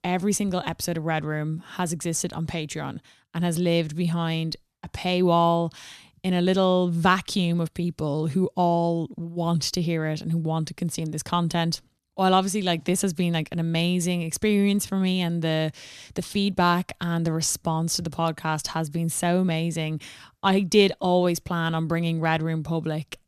every single episode of red room has existed on Patreon and has lived behind a paywall in a little vacuum of people who all want to hear it and who want to consume this content. Well, obviously, like this has been like an amazing experience for me, and the the feedback and the response to the podcast has been so amazing. I did always plan on bringing Red Room public